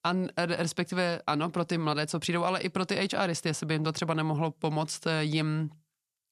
a respektive ano, pro ty mladé, co přijdou, ale i pro ty HRisty, jestli by jim to třeba nemohlo pomoct jim